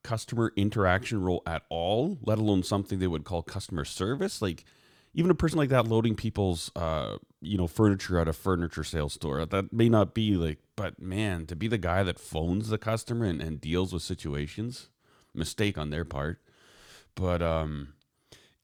customer interaction role at all let alone something they would call customer service like even a person like that loading people's uh, you know furniture at a furniture sales store that may not be like but man to be the guy that phones the customer and, and deals with situations mistake on their part but um,